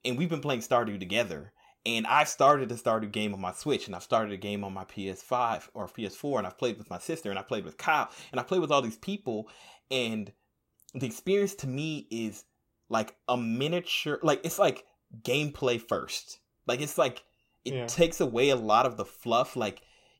and we've been playing Stardew together, and I started a Stardew game on my Switch, and I have started a game on my PS5 or PS4, and I've played with my sister, and I played with Kyle, and I played with all these people, and the experience, to me, is, like, a miniature, like, it's, like, gameplay first, like, it's, like, it yeah. takes away a lot of the fluff, like,